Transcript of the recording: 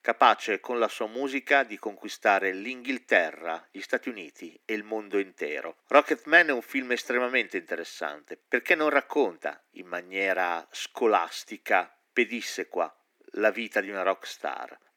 Capace con la sua musica di conquistare l'Inghilterra, gli Stati Uniti e il mondo intero. Rocket Man è un film estremamente interessante perché non racconta in maniera scolastica, pedissequa, la vita di una rock star.